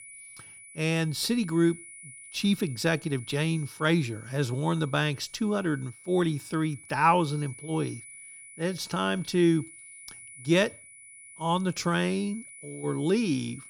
And Citigroup Chief Executive Jane Frazier has warned the bank's 243,000 employees that it's time to get on the train or leave,